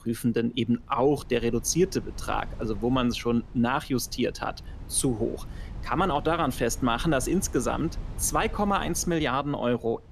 eben auch der reduzierte Betrag, also wo man es schon nachjustiert hat, zu hoch. Kann man auch daran festmachen, dass insgesamt 2,1 Milliarden Euro